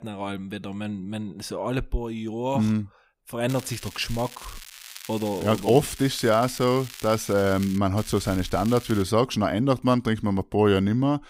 nach allem wieder. Man, man, so also alle paar Jahre mhm. verändert sich der Geschmack. Oder, oder halt, oft oder. ist ja auch so, dass ähm, man hat so seine Standards wie du sagst. Na, ändert man, trinkt man ein paar Jahre nimmer.